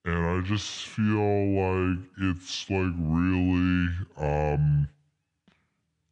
and I just feel like it's like really, um,